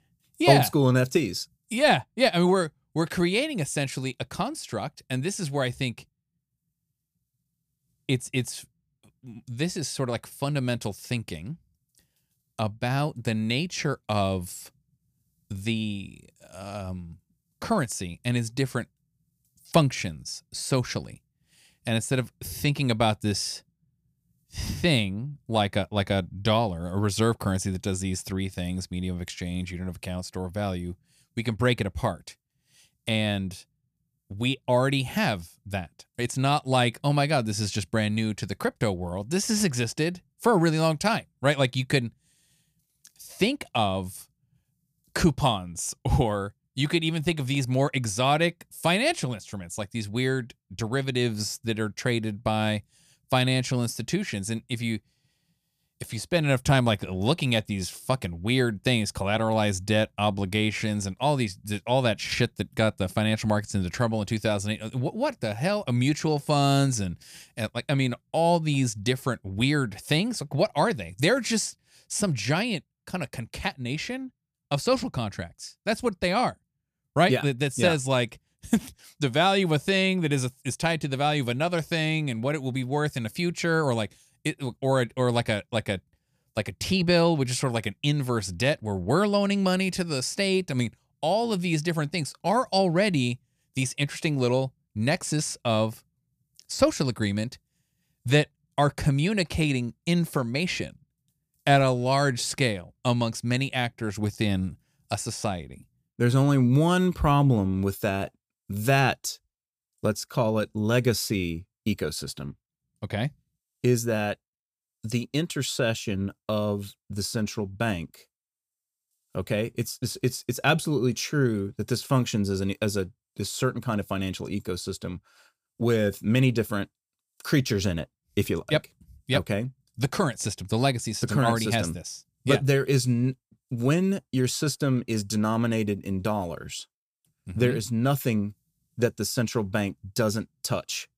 yeah, old school NFTs. Yeah, yeah. I mean, we're we're creating essentially a construct, and this is where I think it's it's this is sort of like fundamental thinking about the nature of the um, currency and its different functions socially, and instead of thinking about this thing like a like a dollar a reserve currency that does these three things medium of exchange unit of account store of value we can break it apart and we already have that it's not like oh my god this is just brand new to the crypto world this has existed for a really long time right like you can think of coupons or you could even think of these more exotic financial instruments like these weird derivatives that are traded by financial institutions and if you if you spend enough time like looking at these fucking weird things collateralized debt obligations and all these all that shit that got the financial markets into trouble in 2008 what, what the hell a mutual funds and, and like i mean all these different weird things like, what are they they're just some giant kind of concatenation of social contracts that's what they are right yeah. that, that says yeah. like the value of a thing that is a, is tied to the value of another thing and what it will be worth in the future or like it, or a, or like a like a like a t bill which is sort of like an inverse debt where we're loaning money to the state i mean all of these different things are already these interesting little nexus of social agreement that are communicating information at a large scale amongst many actors within a society there's only one problem with that that let's call it legacy ecosystem. Okay, is that the intercession of the central bank? Okay, it's it's it's absolutely true that this functions as an, as a this certain kind of financial ecosystem with many different creatures in it, if you like. Yep, yep, okay. The current system, the legacy the system current already system. has this, but yeah. there is n- when your system is denominated in dollars, mm-hmm. there is nothing. That the central bank doesn't touch